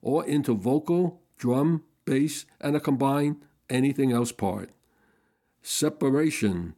or into vocal, drum, bass, and a combined anything else part. Separation.